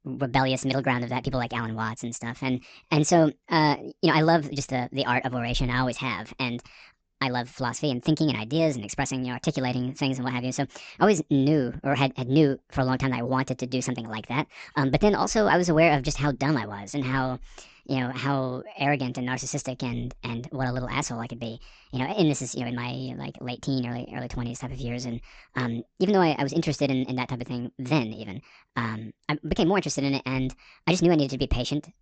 rebellious middle ground of that people like alan watts and stuff and and so uh, you know i love just the, the art of oration i always have and I love philosophy and thinking and ideas and expressing, you know, articulating things and what have you. So I always knew or had had knew for a long time that I wanted to do something like that. Um, but then also I was aware of just how dumb I was and how you know, how arrogant and narcissistic and and what a little asshole I could be. You know, and this is, you know, in my like late teen, early early twenties type of years and um even though I, I was interested in, in that type of thing then, even um, I became more interested in it, and I just knew I needed to be patient